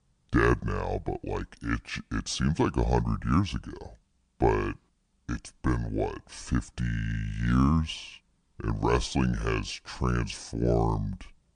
dead now. But like it, it seems like hundred years ago. But it's been what fifty years, and wrestling has transformed